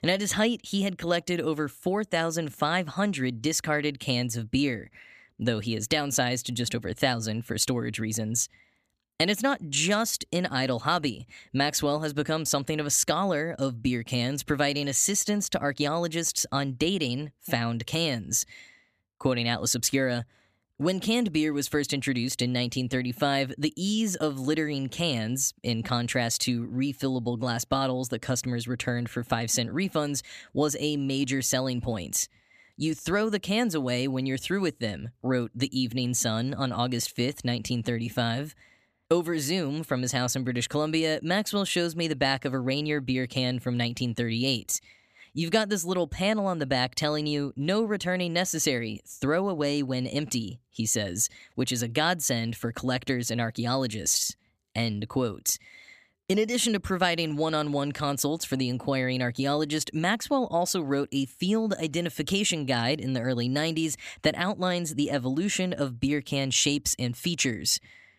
and at his height he had collected over 4500 discarded cans of beer though he has downsized to just over a thousand for storage reasons and it's not just an idle hobby maxwell has become something of a scholar of beer cans providing assistance to archaeologists on dating found cans quoting atlas obscura when canned beer was first introduced in 1935, the ease of littering cans in contrast to refillable glass bottles that customers returned for 5 cent refunds was a major selling point. You throw the cans away when you're through with them, wrote The Evening Sun on August 5, 1935. Over zoom from his house in British Columbia, Maxwell shows me the back of a Rainier beer can from 1938. You've got this little panel on the back telling you, "No returning necessary. Throw away when empty, he says, which is a godsend for collectors and archaeologists. end quote. In addition to providing one-on-one consults for the inquiring archaeologist, Maxwell also wrote a field identification guide in the early 90s that outlines the evolution of beer can shapes and features.